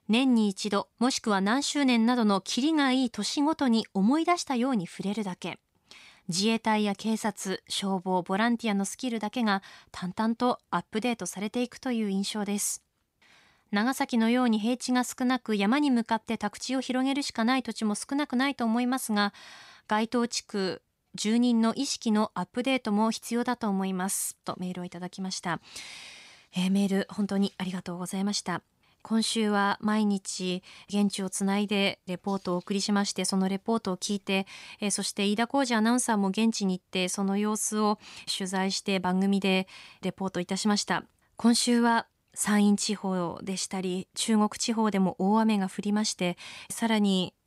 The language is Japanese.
年に一度、もしくは何周年などのキリがいい年ごとに思い出したように触れるだけ。自衛隊や警察、消防、ボランティアのスキルだけが淡々とアップデートされていくという印象です。長崎のように平地が少なく山に向かって宅地を広げるしかない土地も少なくないと思いますが、街頭地区住人の意識のアップデートも必要だと思います。とメールをいただきました。えメール、本当にありがとうございました。今週は毎日、現地をつないで、レポートをお送りしまして、そのレポートを聞いて、そして、飯田浩治アナウンサーも現地に行って、その様子を取材して、番組でレポートいたしました。今週は、山陰地方でしたり、中国地方でも大雨が降りまして、さらに、